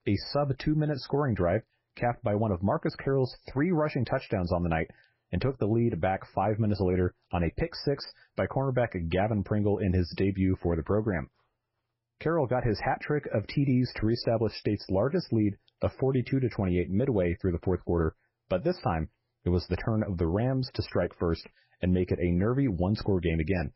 a sub two minute scoring drive, capped by one of Marcus Carroll's three rushing touchdowns on the night. And took the lead back five minutes later on a pick six by cornerback Gavin Pringle in his debut for the program. Carroll got his hat trick of TDs to reestablish state's largest lead of 42 to 28 midway through the fourth quarter, but this time it was the turn of the Rams to strike first and make it a nervy one score game again.